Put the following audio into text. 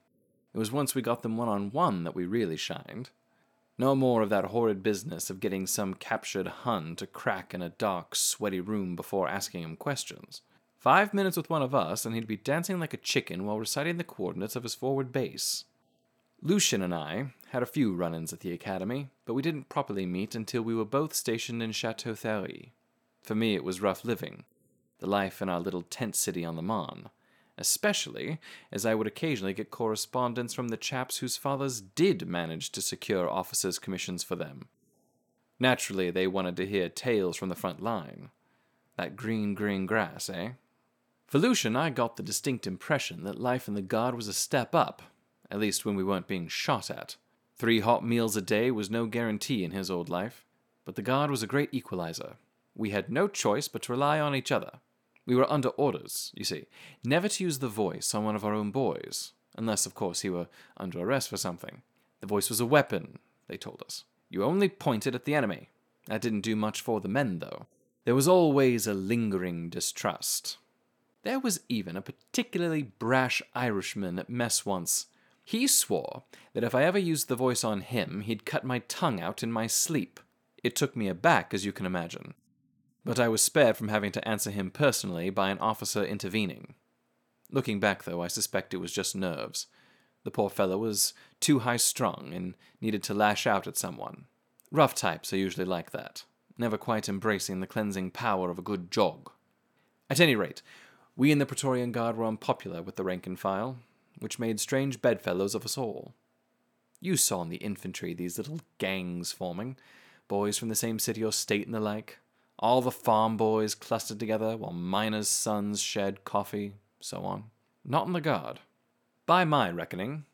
It was once we got them one on one that we really shined. No more of that horrid business of getting some captured Hun to crack in a dark, sweaty room before asking him questions. Five minutes with one of us, and he'd be dancing like a chicken while reciting the coordinates of his forward base. Lucian and I had a few run-ins at the academy, but we didn't properly meet until we were both stationed in Chateau Thierry. For me, it was rough living. The life in our little tent city on the Marne, especially as I would occasionally get correspondence from the chaps whose fathers did manage to secure officers' commissions for them. Naturally, they wanted to hear tales from the front line. That green, green grass, eh? For Lucian, I got the distinct impression that life in the Guard was a step up, at least when we weren't being shot at. Three hot meals a day was no guarantee in his old life, but the Guard was a great equalizer. We had no choice but to rely on each other. We were under orders, you see, never to use the voice on one of our own boys, unless, of course, he were under arrest for something. The voice was a weapon, they told us. You only pointed at the enemy. That didn't do much for the men, though. There was always a lingering distrust. There was even a particularly brash Irishman at mess once. He swore that if I ever used the voice on him, he'd cut my tongue out in my sleep. It took me aback, as you can imagine. But I was spared from having to answer him personally by an officer intervening. Looking back, though, I suspect it was just nerves. The poor fellow was too high strung and needed to lash out at someone. Rough types are usually like that, never quite embracing the cleansing power of a good jog. At any rate, we in the Praetorian Guard were unpopular with the rank and file, which made strange bedfellows of us all. You saw in the infantry these little gangs forming boys from the same city or state and the like. All the farm boys clustered together while miners' sons shed coffee, so on, not on the guard by my reckoning,